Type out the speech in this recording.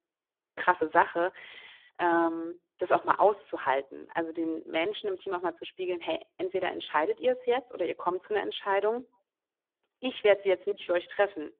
krasse Sache, ähm, das auch mal auszuhalten. Also den Menschen im Team auch mal zu spiegeln, hey, entweder entscheidet ihr es jetzt oder ihr kommt zu einer Entscheidung. Ich werde sie jetzt nicht für euch treffen.